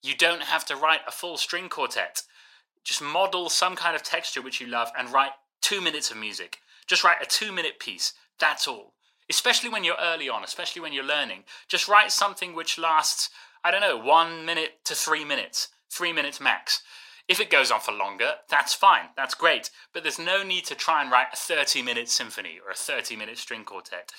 you don't have to write a full string quartet. Just model some kind of texture which you love and write two minutes of music. Just write a two minute piece. That's all. Especially when you're early on, especially when you're learning. Just write something which lasts, I don't know, one minute to three minutes, three minutes max. If it goes on for longer, that's fine, that's great. But there's no need to try and write a 30 minute symphony or a 30 minute string quartet.